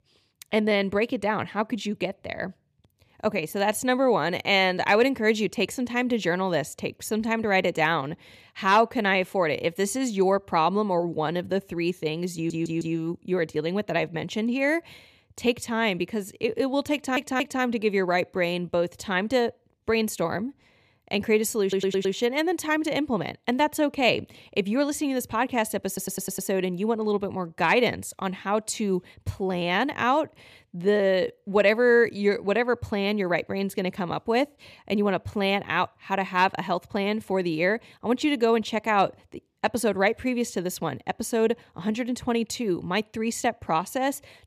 and then break it down how could you get there okay so that's number one and i would encourage you take some time to journal this take some time to write it down how can i afford it if this is your problem or one of the three things you you are dealing with that i've mentioned here take time because it, it will take time to give your right brain both time to brainstorm and create a solution and then time to implement and that's okay if you're listening to this podcast episode and you want a little bit more guidance on how to plan out the whatever your whatever plan your right brain is going to come up with and you want to plan out how to have a health plan for the year i want you to go and check out the Episode right previous to this one, episode 122, my three step process